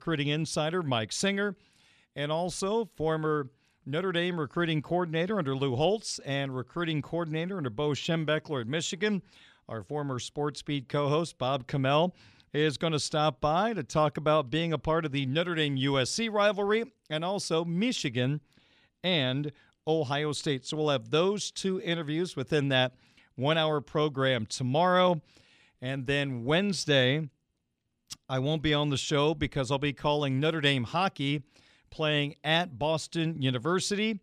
insider Mike Singer, and also former Notre Dame recruiting coordinator under Lou Holtz and recruiting coordinator under Bo Schembechler at Michigan. Our former Sports SportsBeat co-host Bob Kamel is going to stop by to talk about being a part of the Notre Dame USC rivalry and also Michigan and ohio state so we'll have those two interviews within that one hour program tomorrow and then wednesday i won't be on the show because i'll be calling notre dame hockey playing at boston university